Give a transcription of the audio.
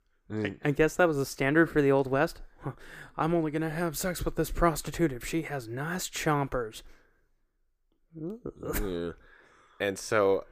Mm. I, I guess that was a standard for the Old West. I'm only gonna have sex with this prostitute if she has nice chompers. yeah. And so, uh,